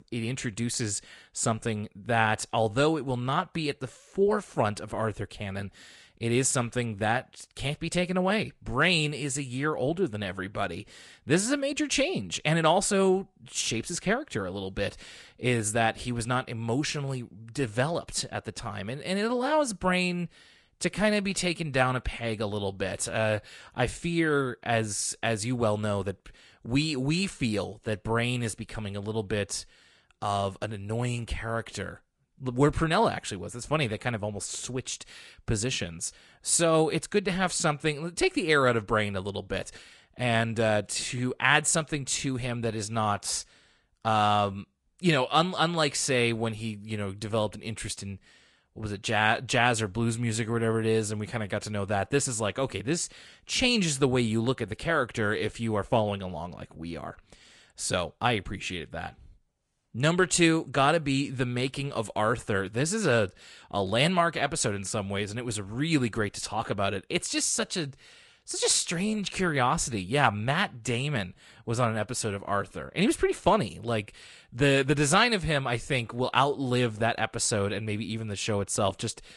it introduces something that, although it will not be at the forefront of Arthur Cannon. It is something that can't be taken away. Brain is a year older than everybody. This is a major change and it also shapes his character a little bit, is that he was not emotionally developed at the time and, and it allows brain to kind of be taken down a peg a little bit. Uh, I fear as as you well know that we we feel that brain is becoming a little bit of an annoying character. Where Prunella actually was. It's funny, they kind of almost switched positions. So it's good to have something, take the air out of brain a little bit, and uh to add something to him that is not, um you know, un- unlike, say, when he, you know, developed an interest in, what was it, jazz, jazz or blues music or whatever it is, and we kind of got to know that. This is like, okay, this changes the way you look at the character if you are following along like we are. So I appreciated that number two gotta be the making of arthur this is a, a landmark episode in some ways and it was really great to talk about it it's just such a such a strange curiosity yeah matt damon was on an episode of arthur and he was pretty funny like the the design of him i think will outlive that episode and maybe even the show itself just